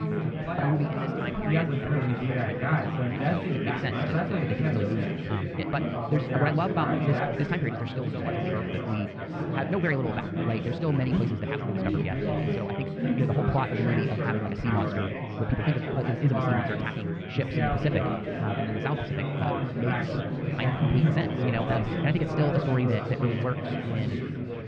a movie in this time period, and of course, you know, the books written in this time period, so it makes sense to to that they didn't really move um it, but there's uh, what I love about this this time period is there's still so much of the Earth that we have know very little about, right? There's still many mm-hmm. places that haven't been discovered yet, and and so I think you know the whole plot of the movie of having like a sea monster, what people think of uh, is is a sea monster attacking ships in the Pacific, uh, and then the South Pacific uh, makes kind of complete sense, you know. Um, and I think it's still a story that that really works when